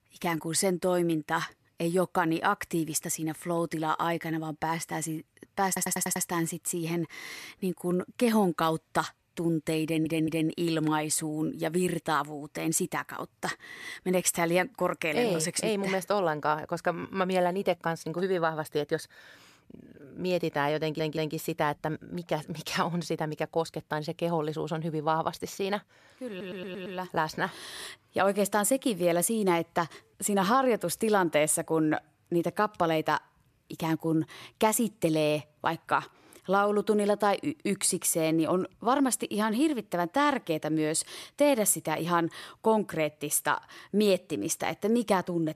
ikään kuin sen toiminta, ei joka niin aktiivista siinä floatilla aikana, vaan päästään sinne Päästään sitten siihen niin kun kehon kautta tunteiden ilmaisuun ja virtaavuuteen sitä kautta. Meneekö tämä liian korkealle Ei, ei mun mielestä ollenkaan, koska mä miellän itse niin hyvin vahvasti, että jos mietitään jotenkin sitä, että mikä, mikä on sitä, mikä koskettaa, niin se kehollisuus on hyvin vahvasti siinä Kyllä. läsnä. Ja oikeastaan sekin vielä siinä, että siinä harjoitustilanteessa, kun niitä kappaleita ikään kuin käsittelee vaikka laulutunnilla tai yksikseen, niin on varmasti ihan hirvittävän tärkeää myös tehdä sitä ihan konkreettista miettimistä, että mikä